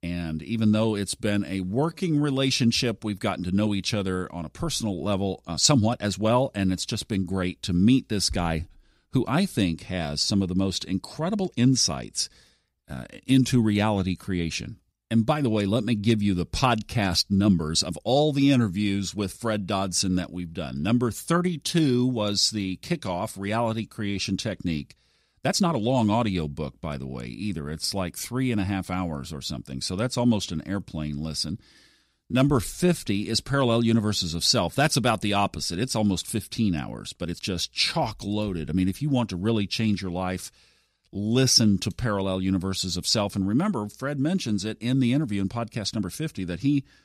And even though it's been a working relationship, we've gotten to know each other on a personal level uh, somewhat as well. And it's just been great to meet this guy who I think has some of the most incredible insights uh, into reality creation. And by the way, let me give you the podcast numbers of all the interviews with Fred Dodson that we've done. Number 32 was the kickoff reality creation technique that's not a long audio book by the way either it's like three and a half hours or something so that's almost an airplane listen number 50 is parallel universes of self that's about the opposite it's almost 15 hours but it's just chalk loaded i mean if you want to really change your life listen to parallel universes of self and remember fred mentions it in the interview in podcast number 50 that he